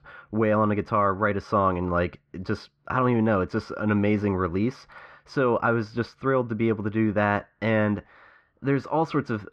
wail on a guitar, write a song, and like, just, I don't even know, it's just an amazing release. So I was just thrilled to be able to do that. And there's all sorts of